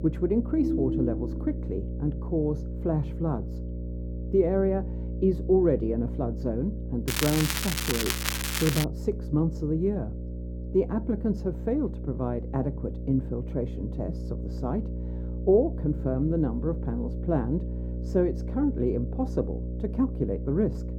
which would increase water levels quickly and cause flash floods. The area is already in a flood zone and the ground saturates for about six months of the year. The applicants have failed to provide adequate infiltration tests of the site or confirm the number of panels planned, so it's currently impossible to calculate the risk.